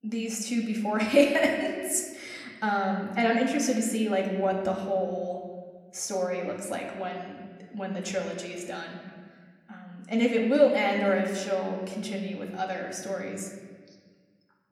these two beforehand um, and i'm interested to see like what the whole story looks like when when the trilogy is done um, and if it will end or if she'll continue with other stories